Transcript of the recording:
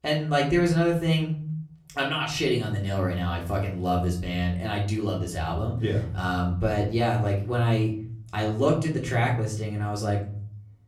and like there was another thing. I'm not shitting on the nil right now. I fucking love this band, and I do love this album. yeah, um but yeah, like when i I looked at the track listing and I was like,